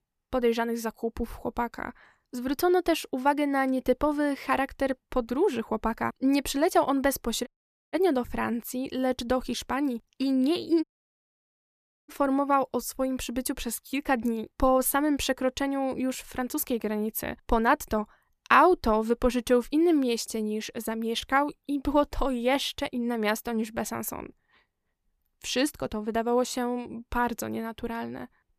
podejrzanych zakupów Chłopaka. Zwrócono też uwagę na nietypowy charakter podróży Chłopaka. Nie przyleciał on bezpośrednio do Francji, lecz do Hiszpanii i nie informował o swoim przybyciu przez kilka dni po samym przekroczeniu już francuskiej granicy. Ponadto, auto wypożyczył w innym mieście, niż zamieszkał, i było to jeszcze inne miasto, niż Besanson. Wszystko to wydawało się bardzo nienaturalne.